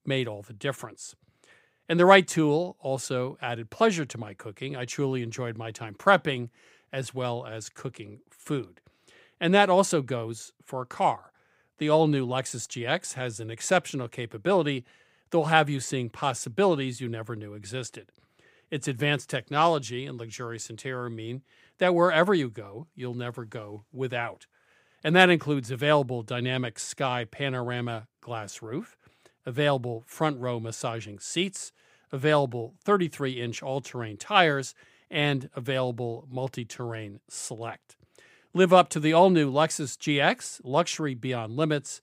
made all the difference and the right tool also added pleasure to my cooking i truly enjoyed my time prepping as well as cooking food and that also goes for a car the all-new lexus gx has an exceptional capability that'll have you seeing possibilities you never knew existed. Its advanced technology and luxurious interior mean that wherever you go, you'll never go without. And that includes available dynamic sky panorama glass roof, available front row massaging seats, available 33 inch all terrain tires, and available multi terrain select. Live up to the all new Lexus GX, luxury beyond limits.